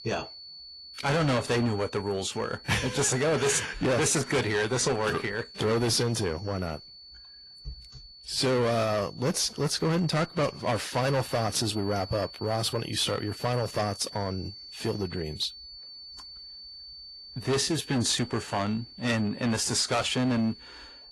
yeah i don't know if they knew what the rules were it's just like oh this yeah this is good here this will work here throw, throw this into why not so uh let's let's go ahead and talk about our final thoughts as we wrap up ross why don't you start with your final thoughts on field of dreams this has been super fun and, and this discussion and